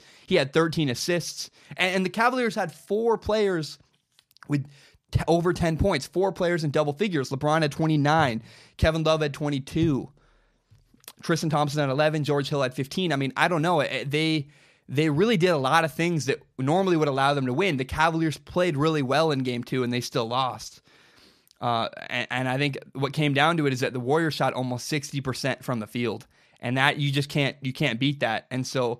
he had 13 assists. And the Cavaliers had four players with t- over 10 points, four players in double figures. LeBron had 29, Kevin Love had 22, Tristan Thompson had 11, George Hill had 15. I mean, I don't know. They they really did a lot of things that normally would allow them to win. The Cavaliers played really well in game 2 and they still lost. Uh, and, and I think what came down to it is that the Warriors shot almost 60% from the field. And that, you just can't, you can't beat that. And so